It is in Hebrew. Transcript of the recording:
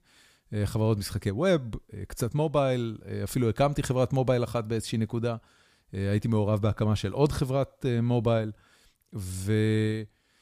חברות משחקי ווב, קצת מובייל, אפילו הקמתי חברת מובייל אחת באיזושהי נקודה, הייתי מעורב בהקמה של עוד חברת מובייל, ו...